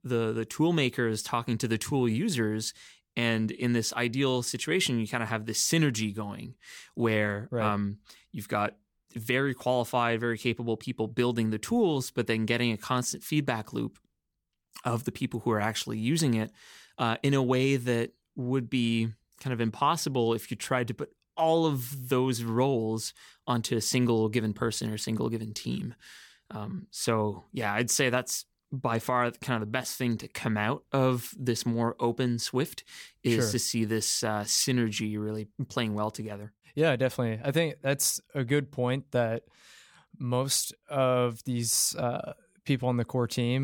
the the tool makers talking to the tool users. And in this ideal situation, you kind of have this synergy going, where right. um you've got very qualified, very capable people building the tools, but then getting a constant feedback loop of the people who are actually using it uh, in a way that would be kind of impossible if you tried to put all of those roles onto a single given person or single given team. Um, so, yeah, I'd say that's. By far, kind of the best thing to come out of this more open Swift is sure. to see this uh, synergy really playing well together. Yeah, definitely. I think that's a good point that most of these uh, people on the core